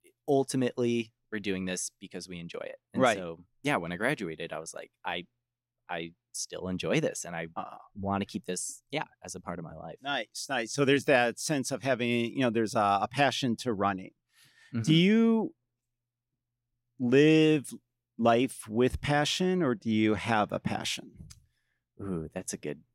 it ultimately we're doing this because we enjoy it and right so yeah when i graduated i was like i i still enjoy this and i uh, want to keep this yeah as a part of my life nice nice so there's that sense of having you know there's a, a passion to running mm-hmm. do you live life with passion or do you have a passion Ooh, that's a good